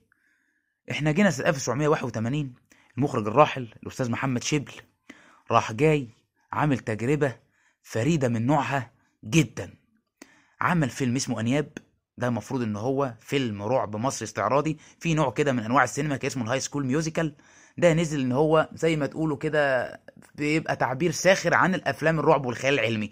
احنا جينا سنه 1981 المخرج الراحل الاستاذ محمد شبل راح جاي عامل تجربه فريده من نوعها جدا. عمل فيلم اسمه انياب ده المفروض ان هو فيلم رعب مصري استعراضي في نوع كده من انواع السينما كان اسمه الهاي سكول ميوزيكال ده نزل ان هو زي ما تقولوا كده بيبقى تعبير ساخر عن الافلام الرعب والخيال العلمي.